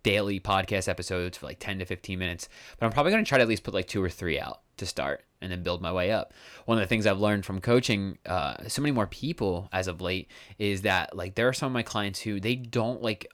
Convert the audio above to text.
Daily podcast episodes for like 10 to 15 minutes, but I'm probably going to try to at least put like two or three out to start and then build my way up. One of the things I've learned from coaching uh, so many more people as of late is that, like, there are some of my clients who they don't like.